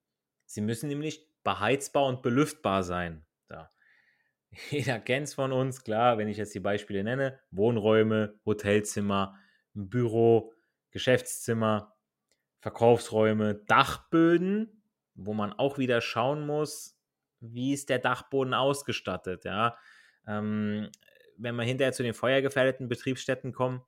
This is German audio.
Sie müssen nämlich beheizbar und belüftbar sein. Da, jeder kennt es von uns, klar, wenn ich jetzt die Beispiele nenne: Wohnräume, Hotelzimmer, Büro, Geschäftszimmer, Verkaufsräume, Dachböden, wo man auch wieder schauen muss, wie ist der Dachboden ausgestattet. Ja? Ähm, wenn man hinterher zu den feuergefährdeten Betriebsstätten kommt,